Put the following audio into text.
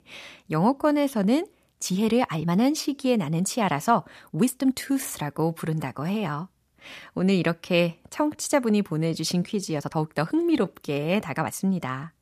영어권에서는 지혜를 알만한 시기에 나는 치아라서 wisdom tooth라고 부른다고 해요. 오늘 이렇게 청취자분이 보내주신 퀴즈여서 더욱 더 흥미롭게 다가왔습니다.